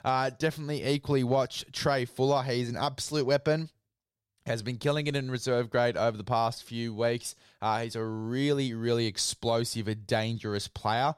uh, definitely, equally watch Trey Fuller. He's an absolute weapon has been killing it in reserve grade over the past few weeks uh, he's a really really explosive a dangerous player